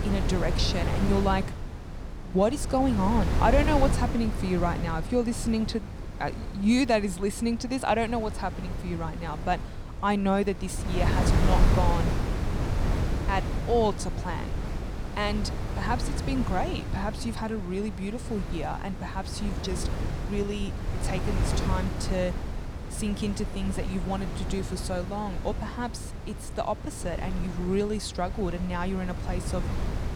in a direction, and you're like, what is going on? I don't know what's happening for you right now. If you're listening to uh, you that is listening to this, I don't know what's happening for you right now, but I know that this year has not gone at all to plan. And Perhaps it's been great. Perhaps you've had a really beautiful year, and perhaps you've just really taken this time to sink into things that you've wanted to do for so long. Or perhaps it's the opposite and you've really struggled, and now you're in a place of